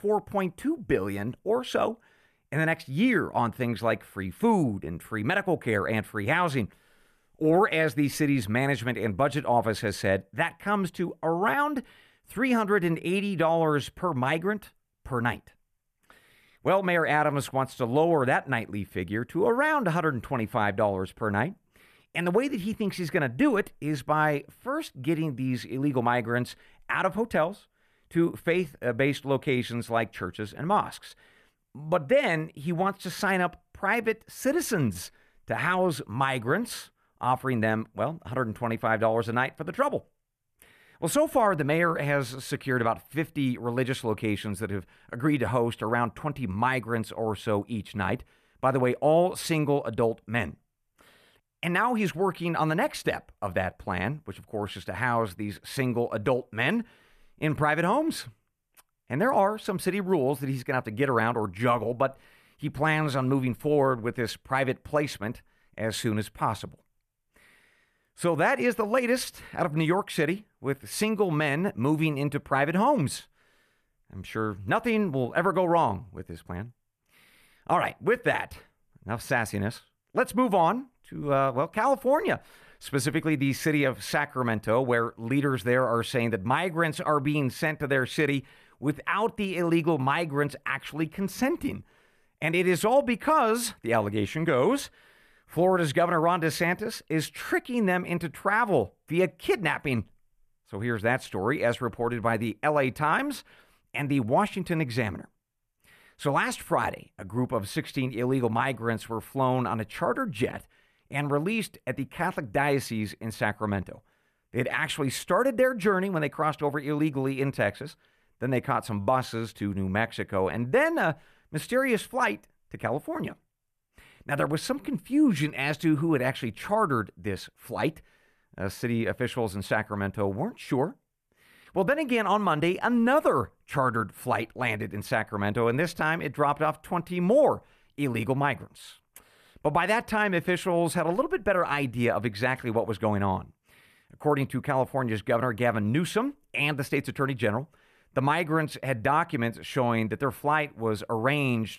$4.2 billion or so in the next year on things like free food and free medical care and free housing. Or, as the city's management and budget office has said, that comes to around $380 per migrant per night. Well, Mayor Adams wants to lower that nightly figure to around $125 per night. And the way that he thinks he's going to do it is by first getting these illegal migrants out of hotels to faith based locations like churches and mosques. But then he wants to sign up private citizens to house migrants, offering them, well, $125 a night for the trouble. Well, so far, the mayor has secured about 50 religious locations that have agreed to host around 20 migrants or so each night. By the way, all single adult men. And now he's working on the next step of that plan, which of course is to house these single adult men in private homes. And there are some city rules that he's going to have to get around or juggle, but he plans on moving forward with this private placement as soon as possible. So that is the latest out of New York City with single men moving into private homes. I'm sure nothing will ever go wrong with this plan. All right, with that, enough sassiness. Let's move on to, uh, well, California, specifically the city of Sacramento, where leaders there are saying that migrants are being sent to their city without the illegal migrants actually consenting. And it is all because, the allegation goes, Florida's governor Ron DeSantis is tricking them into travel via kidnapping. So here's that story as reported by the LA Times and the Washington Examiner. So last Friday, a group of 16 illegal migrants were flown on a charter jet and released at the Catholic Diocese in Sacramento. They had actually started their journey when they crossed over illegally in Texas, then they caught some buses to New Mexico and then a mysterious flight to California. Now, there was some confusion as to who had actually chartered this flight. Uh, city officials in Sacramento weren't sure. Well, then again, on Monday, another chartered flight landed in Sacramento, and this time it dropped off 20 more illegal migrants. But by that time, officials had a little bit better idea of exactly what was going on. According to California's Governor Gavin Newsom and the state's attorney general, the migrants had documents showing that their flight was arranged